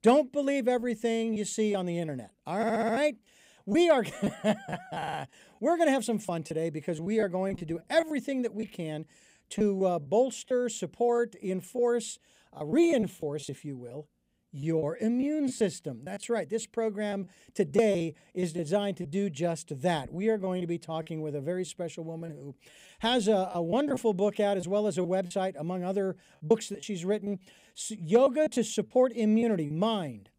don't believe everything you see on the internet all right we are going to have some fun today because we are going to do everything that we can to uh, bolster support enforce uh, reinforce if you will your immune system. That's right. This program today is designed to do just that. We are going to be talking with a very special woman who has a, a wonderful book out, as well as a website, among other books that she's written: Yoga to Support Immunity, Mind